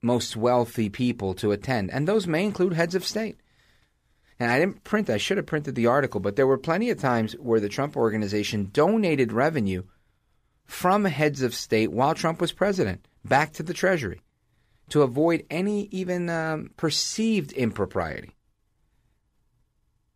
most wealthy people to attend. And those may include heads of state. And I didn't print, I should have printed the article, but there were plenty of times where the Trump organization donated revenue from heads of state while Trump was president back to the Treasury to avoid any even um, perceived impropriety.